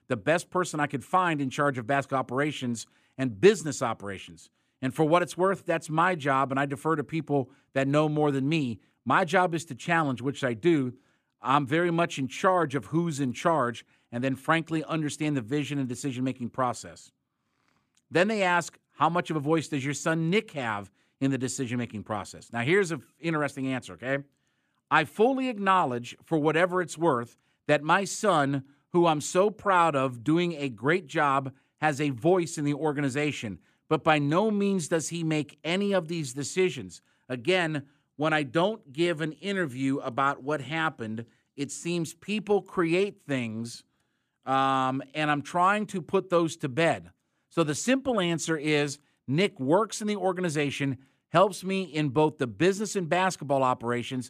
the best person I could find in charge of Basque operations and business operations. And for what it's worth, that's my job, and I defer to people that know more than me. My job is to challenge, which I do. I'm very much in charge of who's in charge, and then, frankly, understand the vision and decision making process. Then they ask, How much of a voice does your son Nick have in the decision making process? Now, here's an interesting answer, okay? I fully acknowledge, for whatever it's worth, that my son, who I'm so proud of doing a great job, has a voice in the organization. But by no means does he make any of these decisions. Again, when I don't give an interview about what happened, it seems people create things, um, and I'm trying to put those to bed. So the simple answer is Nick works in the organization, helps me in both the business and basketball operations